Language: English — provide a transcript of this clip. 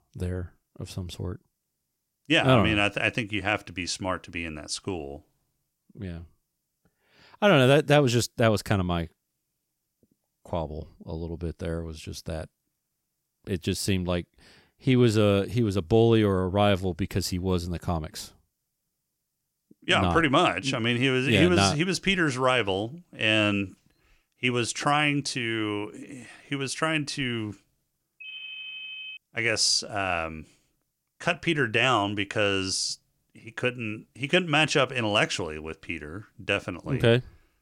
there of some sort yeah i, I mean know. i th- i think you have to be smart to be in that school yeah i don't know that that was just that was kind of my quabble a little bit there was just that it just seemed like he was a he was a bully or a rival because he was in the comics yeah not, pretty much i mean he was yeah, he was not, he was peter's rival and he was trying to he was trying to I guess um, cut Peter down because he couldn't he couldn't match up intellectually with Peter definitely. Okay.